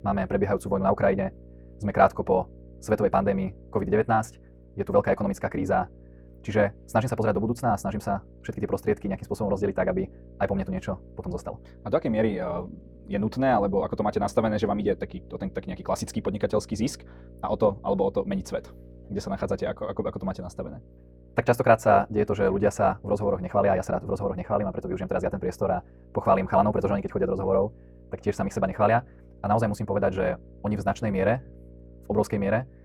Máme prebiehajúcu vojnu na Ukrajine, sme krátko po svetovej pandémii. COVID-19, je tu veľká ekonomická kríza. Čiže snažím sa pozerať do budúcna a snažím sa všetky tie prostriedky nejakým spôsobom rozdeliť tak, aby aj po mne tu niečo potom zostalo. A do akej miery uh, je nutné, alebo ako to máte nastavené, že vám ide taký, o ten tak nejaký klasický podnikateľský zisk a o to, alebo o to meniť svet? Kde sa nachádzate, ako, ako, ako to máte nastavené? tak častokrát sa deje to, že ľudia sa v rozhovoroch nechvália a ja sa rád v rozhovoroch nechválim a preto využijem teraz ja ten priestor a pochválim chalanov, pretože oni keď chodia do rozhovorov, tak tiež sa ich seba nechvália. A naozaj musím povedať, že oni v značnej miere, v obrovskej miere,